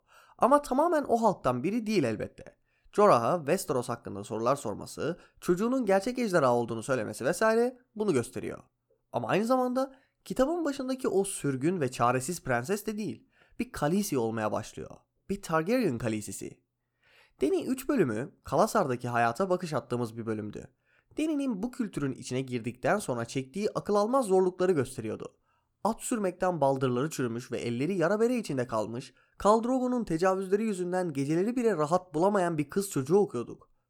Ama tamamen o halktan biri değil elbette. Jorah'a Westeros hakkında sorular sorması, çocuğunun gerçek ejderha olduğunu söylemesi vesaire bunu gösteriyor. Ama aynı zamanda kitabın başındaki o sürgün ve çaresiz prenses de değil, bir kalisi olmaya başlıyor. Bir Targaryen kalisisi. Deni 3 bölümü Kalasar'daki hayata bakış attığımız bir bölümdü. Deni'nin bu kültürün içine girdikten sonra çektiği akıl almaz zorlukları gösteriyordu. At sürmekten baldırları çürümüş ve elleri yara bere içinde kalmış, Kaldrogo'nun tecavüzleri yüzünden geceleri bile rahat bulamayan bir kız çocuğu okuyorduk.